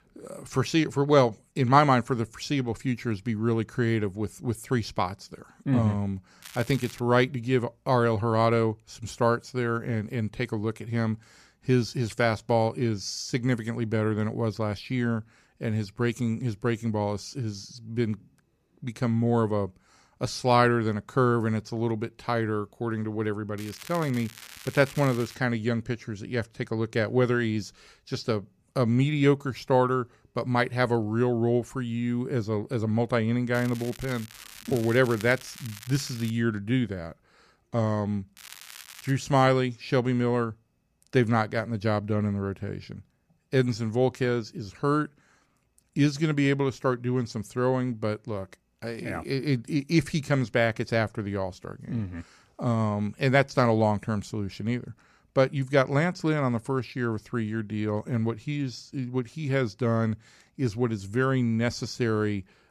uh, for see for well in my mind for the foreseeable future is be really creative with with three spots there. Mm-hmm. um I think it's right to give El Herrado some starts there and and take a look at him. His his fastball is significantly better than it was last year, and his breaking his breaking ball is, has been become more of a a slider than a curve, and it's a little bit tighter according to what everybody is telling me. But that's one of those kind of young pitchers that you have to take a look at whether he's just a a mediocre starter, but might have a real role for you as a as a multi inning guy in the bullpen, or whatever. That's this is the year to do that. Um, Drew Smiley, Shelby Miller, they've not gotten the job done in the rotation. Edinson Volquez is hurt, is going to be able to start doing some throwing, but look, yeah. it, it, it, if he comes back, it's after the All Star game, mm-hmm. um, and that's not a long term solution either. But you've got Lance Lynn on the first year of a three year deal, and what he's what he has done is what is very necessary